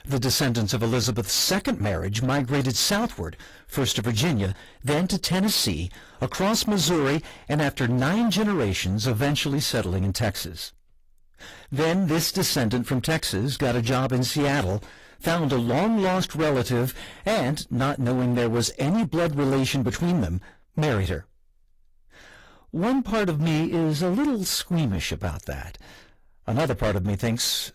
The descendants of Elizabeth's second marriage migrated southward, first to Virginia, then to Tennessee, across Missouri, and after nine generations eventually settling in Texas. Then this descendant from Texas got a job in Seattle, found a long lost relative, and, not knowing there was any blood relation between them, married her. One part of me is a little squeamish about that. Another part of me thinks